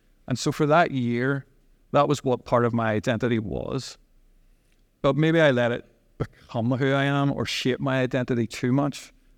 And so for that year, that was what part of my identity was. But maybe I let it become who I am or shape my identity too much,